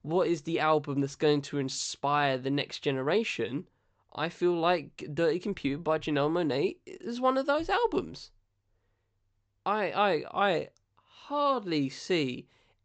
what is the album that's going to inspire the next generation, I feel like Dirty Compute by Janelle Monet is one of those albums. I I I hardly see